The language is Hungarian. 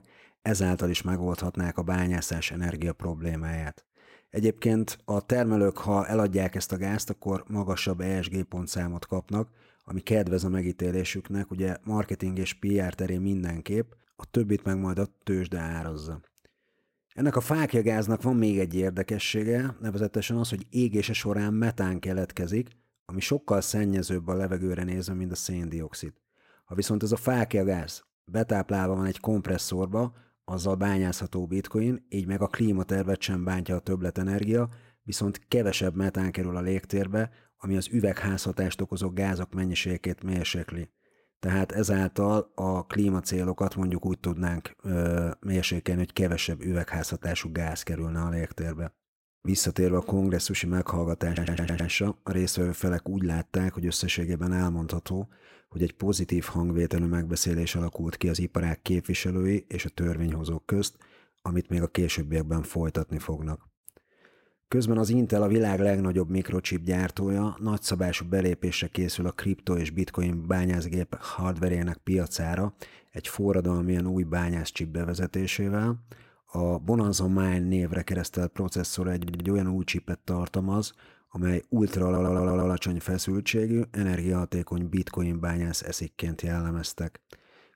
ezáltal is megoldhatnák a bányászás energia problémáját. Egyébként a termelők, ha eladják ezt a gázt, akkor magasabb ESG pontszámot kapnak, ami kedvez a megítélésüknek, ugye marketing és PR terén mindenképp, a többit meg majd a tőzsde árazza. Ennek a fákja van még egy érdekessége, nevezetesen az, hogy égése során metán keletkezik, ami sokkal szennyezőbb a levegőre nézve, mint a széndiokszid. Ha viszont ez a fákja gáz betáplálva van egy kompresszorba, azzal bányászható bitcoin, így meg a klímatervet sem bántja a többletenergia, viszont kevesebb metán kerül a légtérbe, ami az üvegházhatást okozó gázok mennyiségét mérsékli. Tehát ezáltal a klímacélokat mondjuk úgy tudnánk mérsékelni, hogy kevesebb üvegházhatású gáz kerülne a légtérbe. Visszatérve a kongresszusi meghallgatása, a részvevő felek úgy látták, hogy összességében elmondható, hogy egy pozitív hangvételű megbeszélés alakult ki az iparák képviselői és a törvényhozók közt, amit még a későbbiekben folytatni fognak. Közben az Intel a világ legnagyobb mikrocsip gyártója, nagyszabású belépésre készül a kripto és bitcoin bányázgép hardverének piacára egy forradalmilyen új bányászcsip bevezetésével, a Bonanza Mine névre keresztelt processzor egy olyan új csipet tartalmaz, amely ultra alacsony feszültségű, energiahatékony bitcoin bányász eszikként jellemeztek.